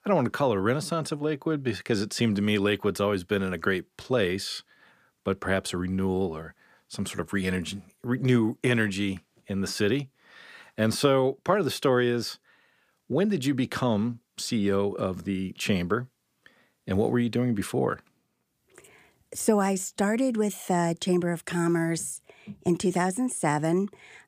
I don't want to call it a renaissance of Lakewood because it seemed to me Lakewood's always been in a great place, but perhaps a renewal or some sort of new energy in the city. And so, part of the story is when did you become CEO of the chamber, and what were you doing before? So, I started with the uh, Chamber of Commerce in two thousand and seven